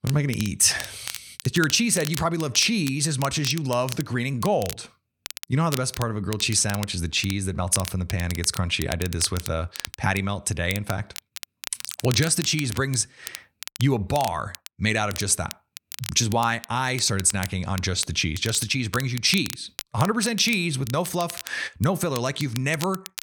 what am I gonna eat? If you're a cheese head, you probably love cheese as much as you love the green and gold. You know how the best part of a grilled cheese sandwich is the cheese that melts off in the pan and gets crunchy? I did this with a patty melt today, in fact. Well, just the cheese brings you a bar made out of just that, which is why I started snacking on just the cheese. Just the cheese brings you cheese, 100% cheese with no fluff, no filler, like you've never